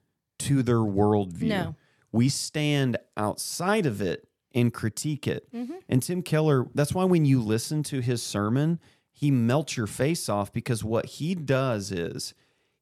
to their worldview. No. we stand outside of it and critique it. Mm-hmm. And Tim Keller, that's why when you listen to his sermon, he melts your face off because what he does is